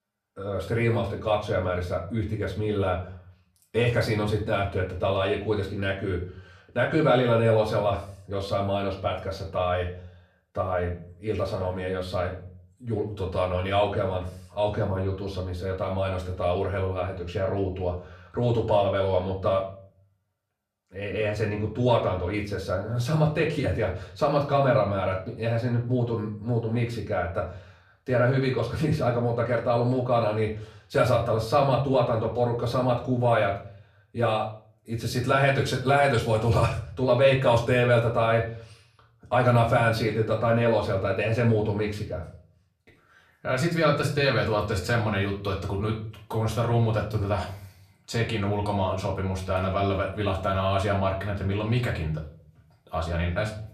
striimausten katsojamäärissä yhtikäs millään. Ehkä siinä on sitten nähty, että tämä laji kuitenkin näkyy, näkyy välillä nelosella jossain mainospätkässä tai, tai iltasanomia jossain tota, aukeaman, aukeaman, jutussa, missä jotain mainostetaan urheilulähetyksiä, ruutua, ruutupalvelua, mutta e- eihän se niinku tuotanto itsessään, samat tekijät ja samat kameramäärät, eihän se nyt muutu, muutu, miksikään, että tiedän hyvin, koska niissä aika monta kertaa ollut mukana, niin se saattaa olla sama tuotantoporukka, samat kuvaajat ja itse sitten lähetys voi tulla, tulla Veikkaus TVltä tai aikanaan fansilti tai neloselta, että eihän se muutu miksikään. Sitten vielä tästä TV-tuotteesta semmoinen juttu, että kun nyt kun on sitä rummutettu tätä Tsekin ulkomaan sopimusta ja aina välillä vilahtaa Aasian markkinat milloin mikäkin t- asia, niin näistä,